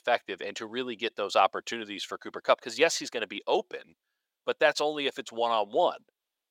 and to really get those opportunities for Cooper Cup. Because yes, he's going to be open. But that's only if it's one on one.